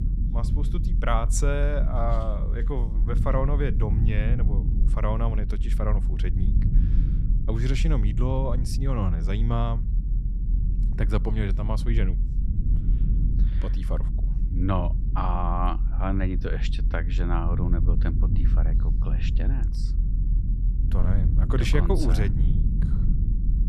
má spoustu té práce a jako ve faraonově domě, nebo u faraona, on je totiž faraonov úředník, a už řešeno jenom jídlo a nic jiného nezajímá, tak zapomněl, že tam má svoji ženu. Potýfarovku. No a ale není to ještě tak, že náhodou nebyl ten potýfar jako kleštěnec? To nevím. Jako Do když se... je jako úředník,